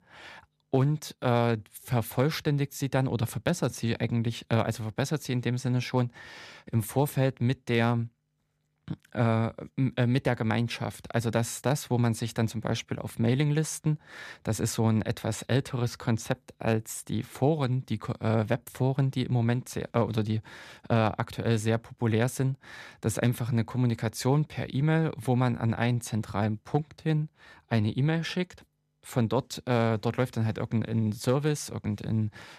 Und äh, vervollständigt sie dann oder verbessert sie eigentlich, äh, also verbessert sie in dem Sinne schon im Vorfeld mit der, äh, m- mit der Gemeinschaft. Also das das, wo man sich dann zum Beispiel auf Mailinglisten, das ist so ein etwas älteres Konzept als die Foren, die äh, Webforen, die im Moment sehr, äh, oder die äh, aktuell sehr populär sind, das ist einfach eine Kommunikation per E-Mail, wo man an einen zentralen Punkt hin eine E-Mail schickt. Von dort, äh, dort läuft dann halt irgendein Service, irgendein